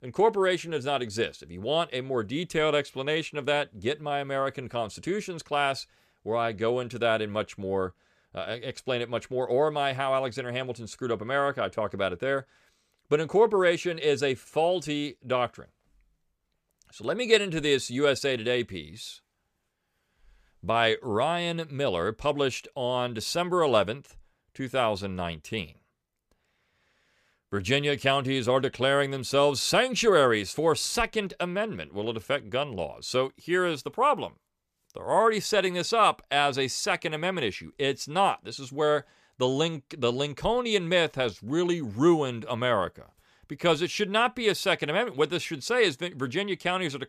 Incorporation does not exist. If you want a more detailed explanation of that, get my American Constitutions class, where I go into that and in much more, uh, explain it much more, or my How Alexander Hamilton Screwed Up America. I talk about it there. But incorporation is a faulty doctrine. So let me get into this USA Today piece by Ryan Miller, published on December eleventh, two thousand nineteen virginia counties are declaring themselves sanctuaries for second amendment will it affect gun laws so here is the problem they're already setting this up as a second amendment issue it's not this is where the, Link- the lincolnian myth has really ruined america because it should not be a second amendment what this should say is that virginia counties are